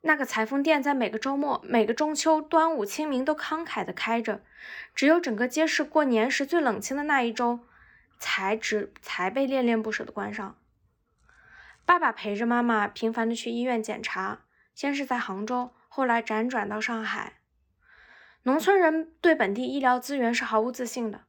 那个裁缝店在每个周末、每个中秋、端午、清明都慷慨的开着，只有整个街市过年时最冷清的那一周，才只才被恋恋不舍的关上。爸爸陪着妈妈频繁的去医院检查，先是在杭州，后来辗转到上海。农村人对本地医疗资源是毫无自信的